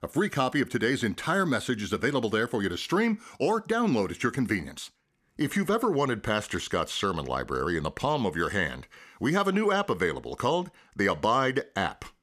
A free copy of today's entire message is available there for you to stream or download at your convenience. If you've ever wanted Pastor Scott's sermon library in the palm of your hand, we have a new app available called the Abide App.